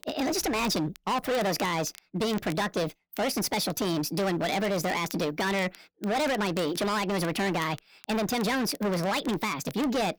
And let's just imagine all three of those guys being productive. First and special teams, doing whatever it is they're asked to do. Gunner, whatever it might be. Jamal Agnew is a return guy, and then Tim Jones, who was lightning fast. If you get